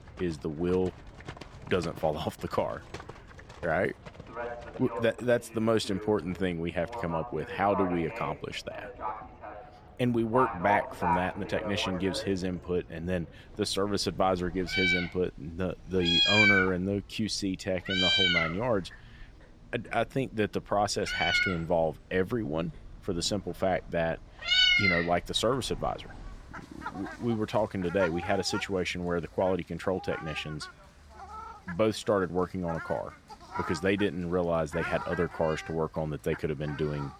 is the will doesn't fall off the car, right. That that's the most important thing we have to come up with. How do we accomplish that? And we work back from that. And the technician gives his input, and then the service advisor gives his input, and the the owner and the QC tech and the whole nine yards. I, I think that the process has to involve everyone for the simple fact that you know, like the service advisor. We were talking today. We had a situation where the quality control technicians both started working on a car. Because they didn't realize they had other cars to work on that they could have been doing